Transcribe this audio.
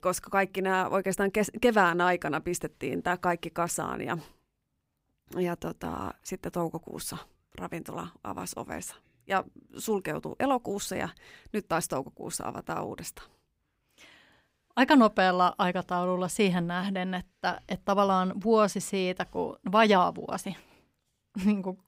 koska kaikki nämä oikeastaan kes- kevään aikana pistettiin tämä kaikki kasaan. Ja, ja tota, sitten toukokuussa ravintola avasi oveissa Ja sulkeutuu elokuussa ja nyt taas toukokuussa avataan uudestaan. Aika nopealla aikataululla siihen nähden, että, että tavallaan vuosi siitä, kun vajaa vuosi, niin kuin